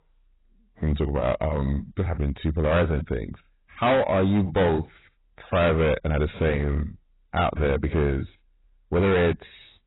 you talk about um, having two polarizing things, how are you both private and at the same out there? Because whether it's